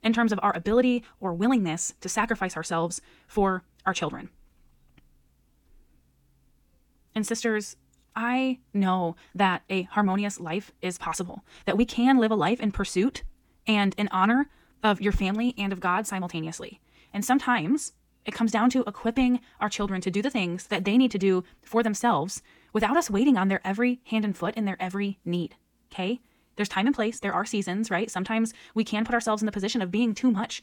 in terms of our ability or willingness to sacrifice ourselves for our children? And sisters, I. Know that a harmonious life is possible, that we can live a life in pursuit and in honor of your family and of God simultaneously. And sometimes it comes down to equipping our children to do the things that they need to do for themselves without us waiting on their every hand and foot in their every need. Okay? There's time and place. There are seasons, right? Sometimes we can put ourselves in the position of being too much